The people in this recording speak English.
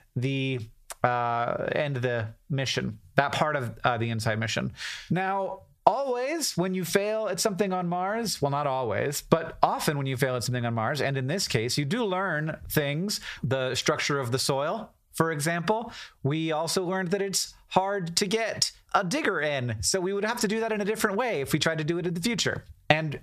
the uh, end the mission, that part of uh, the inside mission. Now, always when you fail at something on Mars, well, not always, but often when you fail at something on Mars. And in this case, you do learn things, the structure of the soil, for example, We also learned that it's hard to get a digger in so we would have to do that in a different way if we tried to do it in the future and